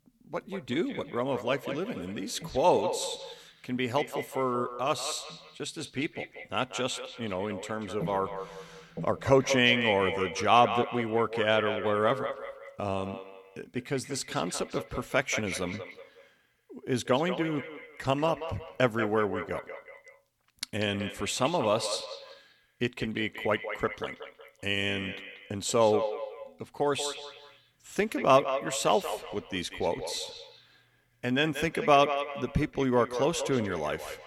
what you do what realm of life you live in and these quotes can be helpful for us just as people not just you know in terms of our our coaching or the job that we work at or wherever um, because this concept of perfectionism is going to come up everywhere we go and for some of us it can be quite crippling and and so of course Think about yourself with these quotes, and then think about the people you are close to in your life